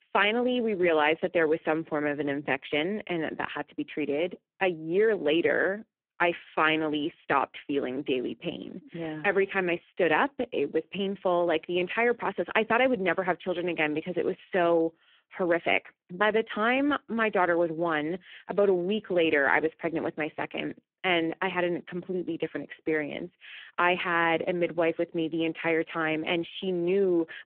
Finally, we realized that there was some form of an infection and that had to be treated. A year later, I finally stopped feeling daily pain. Yeah. Every time I stood up, it was painful. Like the entire process, I thought I would never have children again because it was so horrific. By the time my daughter was one, about a week later, I was pregnant with my second. And I had a completely different experience. I had a midwife with me the entire time, and she knew